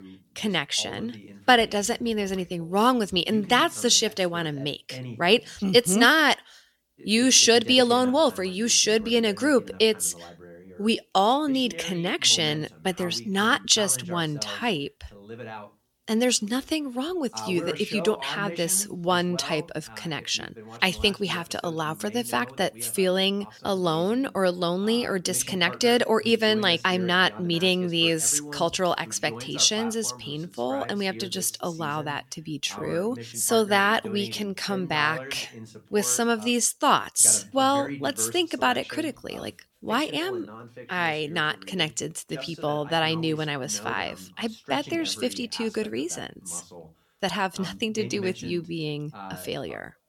connection, but it doesn't mean there's anything wrong with me. And that's the shift I want to make, right? Mm-hmm. It's not you should be a lone wolf or you should be in a group. It's we all need connection, but there's not just one type and there's nothing wrong with you that if you don't have this one type of connection. I think we have to allow for the fact that feeling alone or lonely or disconnected or even like I'm not meeting these cultural expectations is painful and we have to just allow that to be true so that we can come back with some of these thoughts. Well, let's think about it critically. Like why am I i not connected to the people that i knew when i was five i bet there's 52 good reasons that have nothing to do with you being a failure